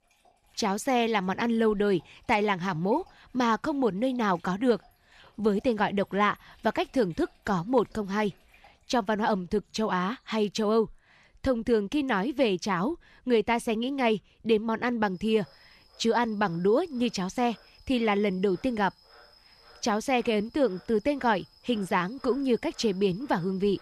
Cháo xe là món ăn lâu đời tại làng Hạ Mỗ mà không một nơi nào có được. Với tên gọi độc lạ và cách thưởng thức có một không hay. Trong văn hóa ẩm thực châu Á hay châu Âu, Thông thường khi nói về cháo, người ta sẽ nghĩ ngay đến món ăn bằng thìa, chứ ăn bằng đũa như cháo xe thì là lần đầu tiên gặp. Cháo xe gây ấn tượng từ tên gọi, hình dáng cũng như cách chế biến và hương vị.